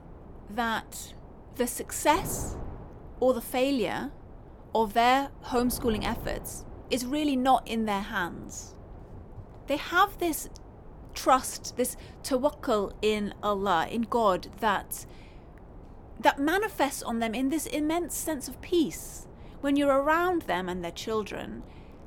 that the success or the failure of their homeschooling efforts is really not in their hands. They have this trust this tawakkul in Allah in God that that manifests on them in this immense sense of peace when you're around them and their children